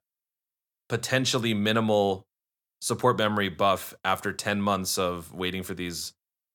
potentially minimal support memory buff after 10 months of waiting for these